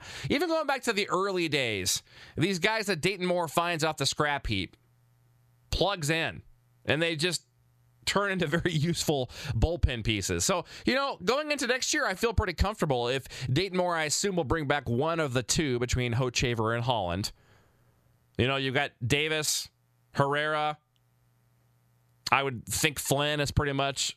Even going back to the early days, these guys that Dayton Moore finds off the scrap heap plugs in, and they just turn into very useful bullpen pieces. So you know, going into next year, I feel pretty comfortable if Dayton Moore, I assume, will bring back one of the two between Hochever and Holland. You know, you've got Davis, Herrera. I would think Flynn is pretty much.